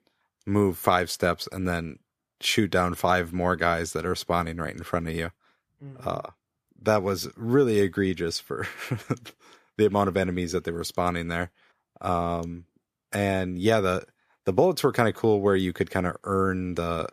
move five steps, and then shoot down five more guys that are spawning right in front of you. Mm. Uh, that was really egregious for the amount of enemies that they were spawning there. Um, and yeah, the, the bullets were kind of cool where you could kind of earn the